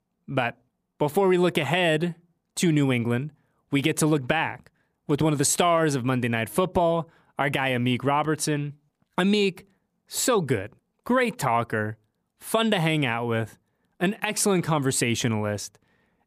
But before we look ahead to New England, we get to look back with one of the stars of Monday Night Football, our guy Amik Robertson. Amik, so good, great talker, fun to hang out with, an excellent conversationalist.